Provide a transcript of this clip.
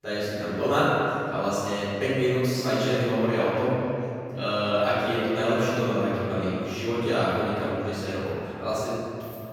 dajú si tam donat a vlastně 5 minut sfajčený hovorí o tom, uh, aký je to najlepší donát, taký malý v životě a chodí tam už 10 rokov. A vlastne